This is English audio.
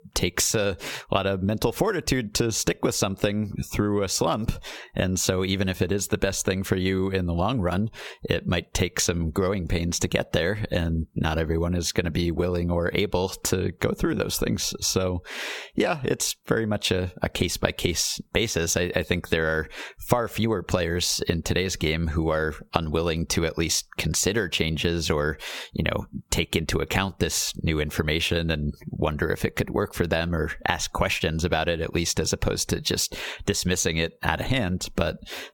Takes a lot of mental fortitude to stick with something through a slump. And so, even if it is the best thing for you in the long run, it might take some growing pains to get there. And not everyone is going to be willing or able to go through those things. So, yeah, it's very much a, a case by case basis. I, I think there are. Far fewer players in today's game who are unwilling to at least consider changes or, you know, take into account this new information and wonder if it could work for them or ask questions about it at least as opposed to just dismissing it out of hand. But